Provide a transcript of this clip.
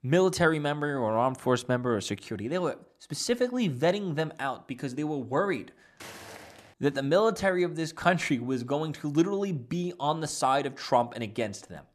military member or armed force member or security. They were specifically vetting them out because they were worried that the military of this country was going to literally be on the side of Trump and against them.